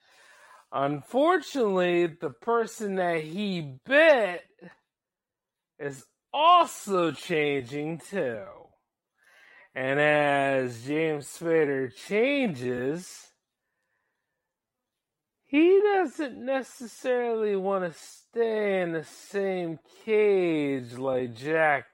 Unfortunately, the person that he bit is also changing too. And as James Spader changes. He doesn't necessarily want to stay in the same cage like Jack